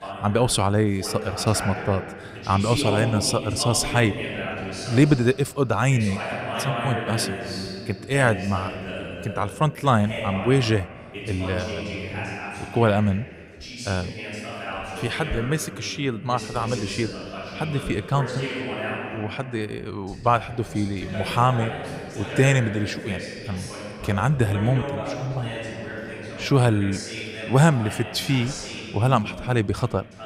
عم بيقوصوا علي رصاص مطاط عم بيقوصوا علينا رصاص حي ليه بدي افقد عيني؟ ات سام بوينت باسم كنت قاعد مع كنت على الفرونت لاين عم بواجه القوى الامن في حد ماسك الشيلد ما حدا عمل لي شيلد حد في اكاونتنت وحد بعد حده في محامي والتاني مدري شو يعني كان عندي هالمومنت انه شو عم بعمل؟ شو هالوهم اللي فت فيه وهلا عم حط حالي بخطر،